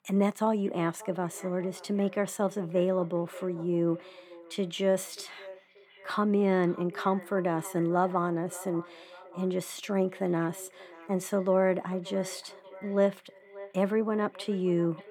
And that's all you ask of us, Lord, is to make ourselves available for you to just come in and comfort us and love on us and and just strengthen us. And so, Lord, I just lift Everyone up to you,